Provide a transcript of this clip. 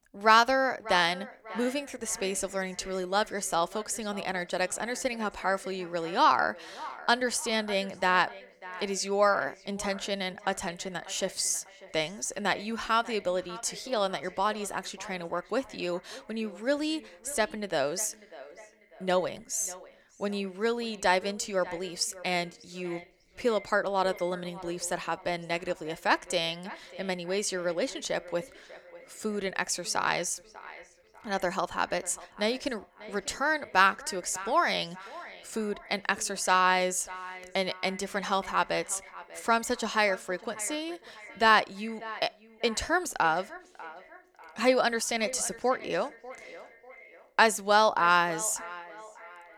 rather than moving through the space of learning to really love yourself, focusing on the energetics, understanding how powerful you really are, understanding that it is your intention and attention that shifts things and that you have the ability to heal and that your body is actually trying to work with you. When you really step into those knowings, when you really dive into your beliefs and you Peel apart a lot of the limiting beliefs that have been negatively affecting, in many ways, your relationship with food and exercise and other health habits. Now you can return back to exploring food and exercise and, and different health habits from such a higher frequency that you, in terms of how you understand it to support you, as well as